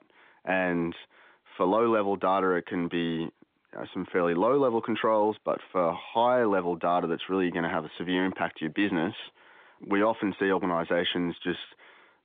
And for low level data, it can be. Know, some fairly low level controls but for high level data that's really going to have a severe impact to your business we often see organisations just